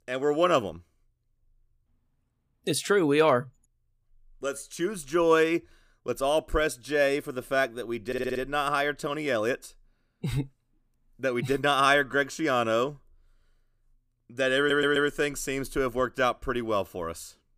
And we're one of them. It's true we are. Let's choose joy. Let's all press J for the fact that we did not hire Tony Elliott, that we did not hire Greg siano that everything seems to have worked out pretty well for us,